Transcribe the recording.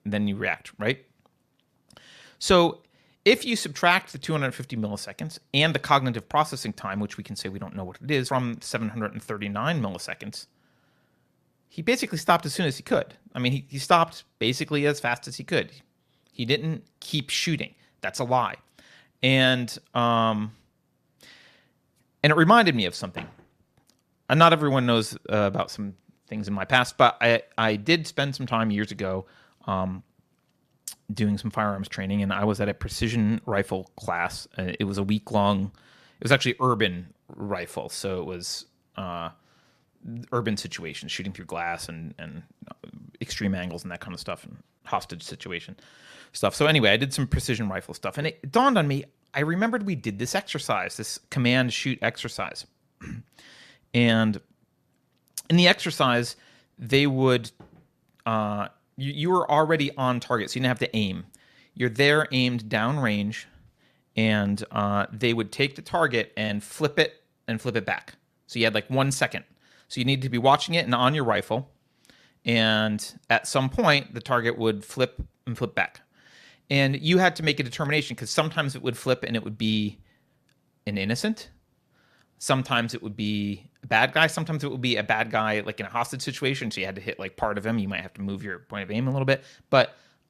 then you react right so if you subtract the 250 milliseconds and the cognitive processing time, which we can say we don't know what it is, from 739 milliseconds, he basically stopped as soon as he could. I mean, he, he stopped basically as fast as he could. He didn't keep shooting. That's a lie. And um, and it reminded me of something. And not everyone knows uh, about some things in my past, but I I did spend some time years ago. Um, doing some firearms training and i was at a precision rifle class it was a week long it was actually urban rifle so it was uh urban situations shooting through glass and and extreme angles and that kind of stuff and hostage situation stuff so anyway i did some precision rifle stuff and it dawned on me i remembered we did this exercise this command shoot exercise and in the exercise they would uh, you were already on target, so you didn't have to aim. You're there aimed downrange, and uh, they would take the target and flip it and flip it back. So you had like one second. So you needed to be watching it and on your rifle, and at some point, the target would flip and flip back. And you had to make a determination because sometimes it would flip and it would be an innocent, sometimes it would be. Bad guy. Sometimes it would be a bad guy, like in a hostage situation, so you had to hit like part of him. You might have to move your point of aim a little bit, but